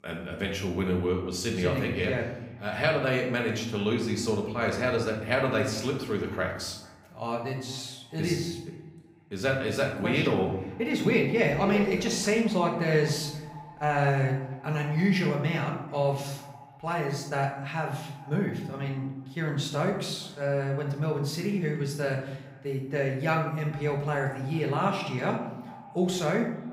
an eventual winner was Sydney, Sydney. I think. Yeah. yeah. Uh, how do they manage to lose these sort of players? How does that? How do they slip through the cracks? Uh, it's. It is, is. Is that is that weird question. or? It is weird. Yeah. I mean, it just seems like there's uh, an unusual amount of. Players that have moved. I mean, Kieran Stokes uh, went to Melbourne City, who was the the the young MPL player of the year last year. Also uh,